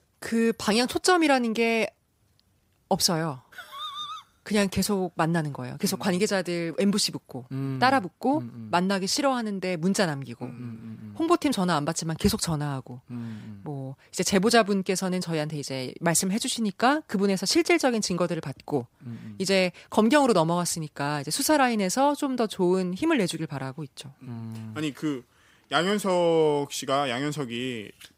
그 방향 초점이라는 게 없어요. 그냥 계속 만나는 거예요. 계속 관계자들 엠브시 붙고 음, 따라 붙고 음, 음. 만나기 싫어하는데 문자 남기고 음, 음, 음. 홍보팀 전화 안 받지만 계속 전화하고 음, 음. 뭐 이제 제보자 분께서는 저희한테 이제 말씀해주시니까 그분에서 실질적인 증거들을 받고 음, 음. 이제 검경으로 넘어갔으니까 이제 수사 라인에서 좀더 좋은 힘을 내주길 바라고 있죠. 음. 아니 그 양현석 씨가 양현석이